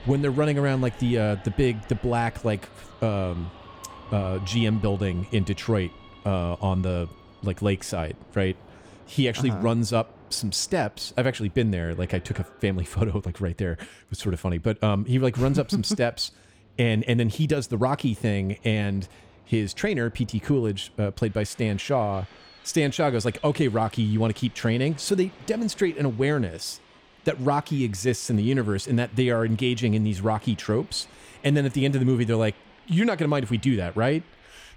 when they're running around like the uh the big the black like um uh gm building in detroit uh on the like lakeside right he actually uh-huh. runs up some steps. I've actually been there like I took a family photo like right there. It was sort of funny. But um he like runs up some steps and and then he does the rocky thing and his trainer PT Coolidge uh, played by Stan Shaw. Stan Shaw goes like, "Okay Rocky, you want to keep training?" So they demonstrate an awareness that Rocky exists in the universe and that they are engaging in these rocky tropes. And then at the end of the movie they're like, "You're not going to mind if we do that, right?"